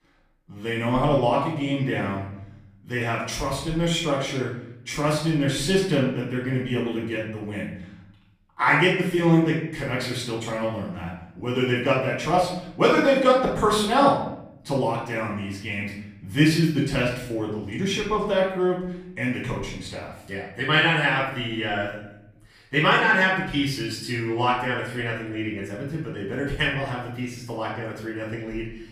they know how to lock a game down. They have trust in their structure, trust in their system that they're going to be able to get the win. I get the feeling the Canucks are still trying to learn that. Whether they've got that trust, whether they've got the personnel. To lock down these games, this is the test for the leadership of that group and the coaching staff. Yeah, they might not have the uh, they might not have the pieces to lock down a three nothing lead against Edmonton, but they better damn well have the pieces to lock down a three nothing lead